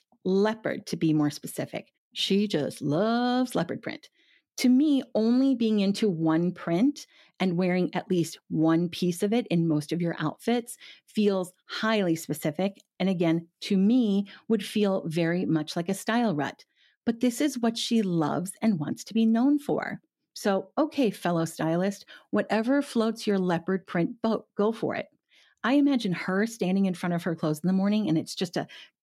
leopard to be more specific. She just loves leopard print. To me, only being into one print and wearing at least one piece of it in most of your outfits feels highly specific and again, to me would feel very much like a style rut. But this is what she loves and wants to be known for. So, okay, fellow stylist, whatever floats your leopard print boat, go for it. I imagine her standing in front of her clothes in the morning, and it's just a